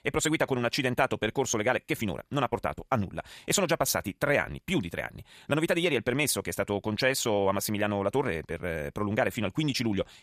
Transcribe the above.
e proseguita con un accidentato percorso legale che finora non ha portato a nulla. E sono già passati tre anni, più di tre anni. La novità di ieri è il permesso che è stato concesso a Massimiliano Latorre per prolungare fino al 15 luglio